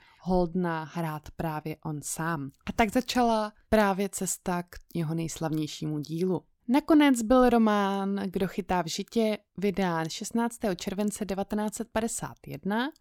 Holdna hrát právě on sám. A tak začala právě cesta k jeho nejslavnějšímu dílu. Nakonec byl román Kdo chytá v žitě, vydán 16. července 1951.